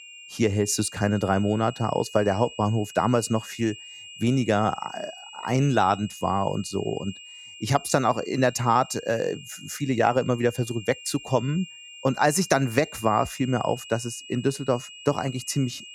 Hier hältst du es keine drei Monate aus, weil der Hauptbahnhof damals noch viel weniger einladend war und so und ich habe es dann auch in der Tat äh, viele Jahre immer wieder versucht, wegzukommen. Und als ich dann weg war, fiel mir auf, dass es in Düsseldorf doch eigentlich ziemlich